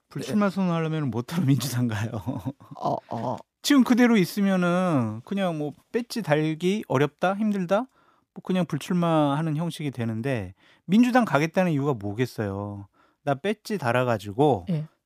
불출마 선언하려면 못하어 민주당 가요. 어, 어. 지금 그대로 있으면은 그냥 뭐 배지 달기 어렵다 힘들다. 뭐 그냥 불출마하는 형식이 되는데 민주당 가겠다는 이유가 뭐겠어요? 나 배지 달아가지고 예.